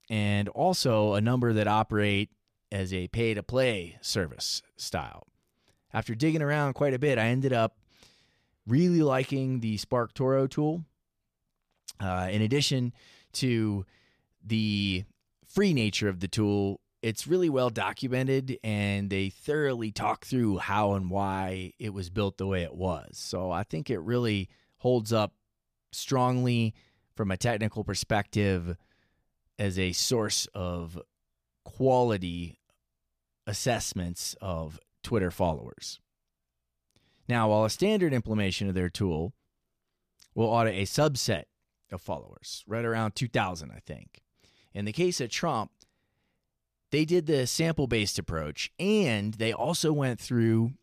and also a number that operate as a pay to play service style. After digging around quite a bit, I ended up really liking the Spark Toro tool. Uh, in addition to the free nature of the tool, it's really well documented and they thoroughly talk through how and why it was built the way it was. So I think it really holds up strongly from a technical perspective as a source of quality assessments of Twitter followers. Now, while a standard implementation of their tool will audit a subset of followers, right around 2,000, I think, in the case of Trump, they did the sample-based approach and they also went through